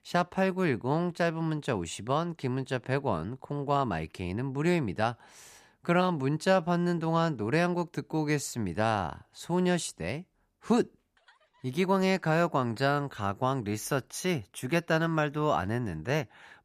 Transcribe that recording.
#8910 짧은 문자 50원, 긴 문자 100원. 콩과 마이케이는 무료입니다. 그럼 문자 받는 동안 노래 한곡 듣고 오겠습니다. 소녀시대 훗 이기광의 가요광장 가광 리서치 주겠다는 말도 안 했는데